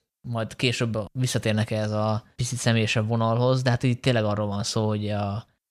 majd később visszatérnek ez a picit személyesebb vonalhoz, de hát itt tényleg arról van szó, hogy, a,